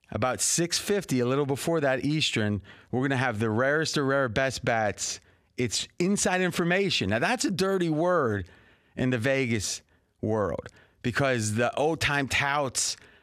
about 650 a little before that eastern we're going to have the rarest of rare best bets it's inside information now that's a dirty word in the Vegas world because the old time touts